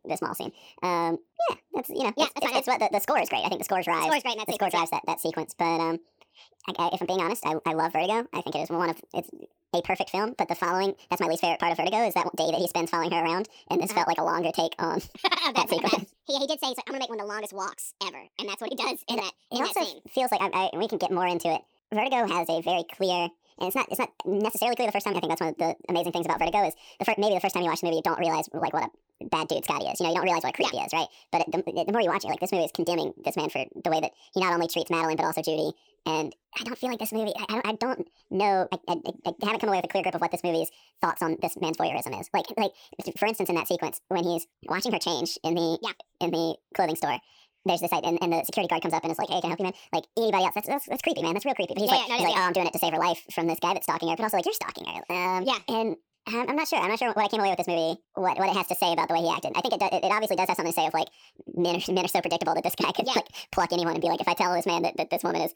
this mall scene." Um, yeah, that's you know, yeah, it's, that's fine it's, it's what the the score is great. I think the scores rise. Score is great in that. The sequence, score drives yeah. that, that sequence. But um, I, I, if I'm being honest, I I love Vertigo. I think it is one of it's a perfect film but the following that's my least favorite part of vertigo is that day that he spends following her around and this uh-huh. felt like a longer take on of that, that sequence of that. he he did say "So like, i'm gonna make one of the longest walks ever and that's what he does in and, that it in also that scene. feels like I i we can get more into it vertigo has a very clear and it's not it's not necessarily clear the first time i think that's one of the amazing things about vertigo is the first maybe the first time you watch the movie you don't realize like what a bad dude scotty is you know you don't realize what a creepy yeah. is right but the the more you watch it like this movie is condemning this man for the way that he not only treats madeline but also judy and i don't feel like this movie i, I don't i don't know I, I, I haven't come away with a clear grip of what this movie's Thoughts on this man's voyeurism is like like, for instance, in that sequence when he's watching her change in the yeah in the clothing store. There's this, and and the security guard comes up and is like, "Hey, can I help you, man?" Like anybody else, that's that's that's creepy, man. That's real creepy. But he's yeah, like, yeah, yeah. No, he's is, like, yeah. "Oh, I'm doing it to save her life from this guy that's stalking her," but also like you're stalking her. Um, yeah, and I'm I'm not sure. I'm not sure what I came away with this movie. What what it has to say about the way he acted? I think it does. It, it obviously does have something to say of like men. Are, men are so predictable that this guy could yeah. like pluck anyone and be like, if I tell this man that that this woman is